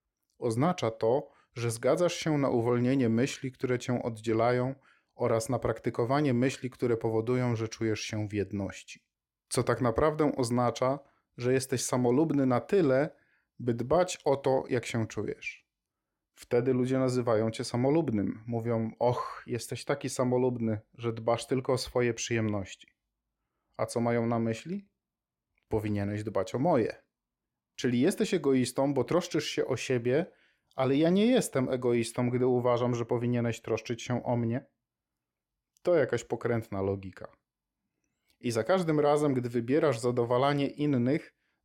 oznacza to, że zgadzasz się na uwolnienie myśli, które cię oddzielają. Oraz na praktykowanie myśli, które powodują, że czujesz się w jedności. Co tak naprawdę oznacza, że jesteś samolubny na tyle, by dbać o to, jak się czujesz. Wtedy ludzie nazywają cię samolubnym. Mówią: Och, jesteś taki samolubny, że dbasz tylko o swoje przyjemności. A co mają na myśli? Powinieneś dbać o moje. Czyli jesteś egoistą, bo troszczysz się o siebie, ale ja nie jestem egoistą, gdy uważam, że powinieneś troszczyć się o mnie. To jakaś pokrętna logika. I za każdym razem, gdy wybierasz zadowalanie innych,